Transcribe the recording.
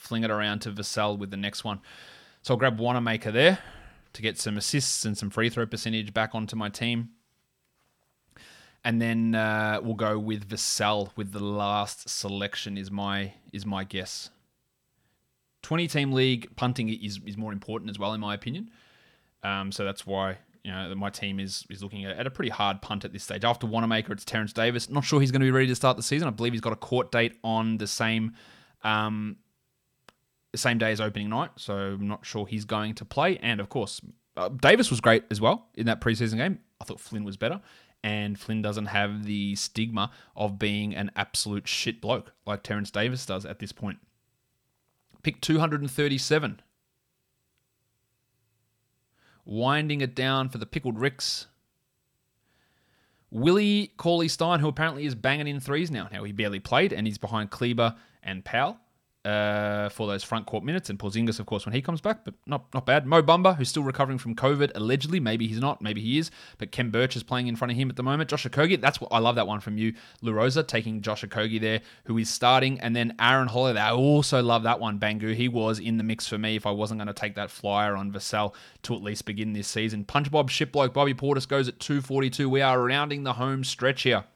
fling it around to Vassell with the next one. So I'll grab Wanamaker there to get some assists and some free throw percentage back onto my team, and then uh, we'll go with Vassell with the last selection. is my is my guess. Twenty-team league punting is is more important as well, in my opinion. Um, so that's why you know my team is is looking at, at a pretty hard punt at this stage. After Wanamaker, it's Terence Davis. Not sure he's going to be ready to start the season. I believe he's got a court date on the same um, the same day as opening night, so I'm not sure he's going to play. And of course, uh, Davis was great as well in that preseason game. I thought Flynn was better, and Flynn doesn't have the stigma of being an absolute shit bloke like Terence Davis does at this point. Picked 237. Winding it down for the Pickled Ricks. Willie Corley Stein, who apparently is banging in threes now. how he barely played and he's behind Kleber and Powell. Uh, for those front court minutes, and Paul Zingas of course when he comes back, but not, not bad, Mo Bamba who's still recovering from COVID allegedly, maybe he's not, maybe he is, but Ken Birch is playing in front of him at the moment, Josh Kogi, that's what I love that one from you, Lurosa taking Josh Kogi there, who is starting, and then Aaron Holliday, I also love that one, Bangu, he was in the mix for me, if I wasn't going to take that flyer on Vassell, to at least begin this season, Punch Bob Shiplock, Bobby Portis goes at 242, we are rounding the home stretch here,